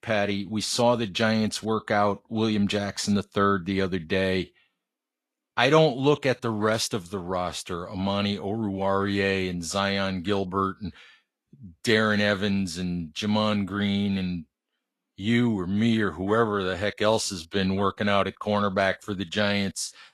Patty, we saw the Giants work out William Jackson the third the other day. I don't look at the rest of the roster, Amani Oruwariye and Zion Gilbert and Darren Evans and Jamon Green and you or me or whoever the heck else has been working out at cornerback for the Giants.